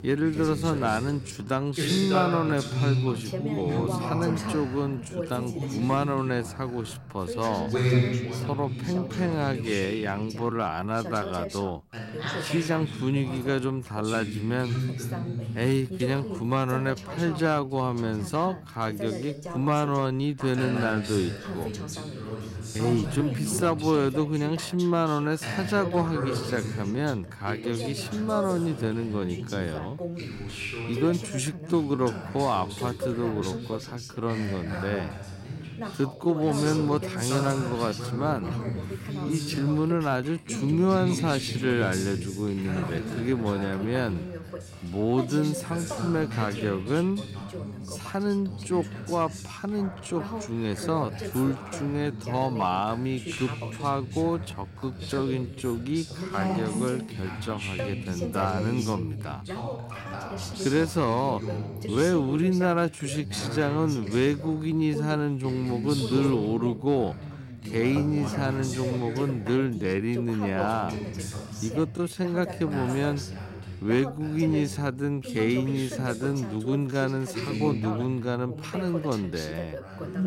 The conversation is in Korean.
예를 들어서 나는 주당 10만 원에 팔고 싶고 사는 쪽은 주당 9만 원에 사고 싶어서 서로 팽팽하게 양보를 안 하다가도 시장 분위기가 좀 달라지면 에이, 그냥 9만 원에 팔자고 하면서 가격이 9만 원이 되는 날도 있고 에이, 좀 비싸 보여도 그냥 10만 원에 사자고 하기 시작하면 가격이 10만 원이 되는 거니까요. 이건 주식도 그렇고 아파트도 그렇고 다 그런 건데 듣고 보면 뭐 당연한 것 같지만 이 질문은 아주 중요한 사실을 알려주고 있는데 그게 뭐냐면 모든 상품의 가격은 사는 쪽과 파는 쪽 중에서 둘 중에 더 마음이 급하고 적극적인 쪽이 가격을 결정하게 된다는 겁니다. 그래서 왜 우리나라 주식 시장은 외국인이 사는 종목은 늘 오르고 개인이 사는 종목은 늘 내리느냐? 이것도 생각해 보면 외국인이 사든 개인이 사든 누군가는 사고 누군가는 파는 건데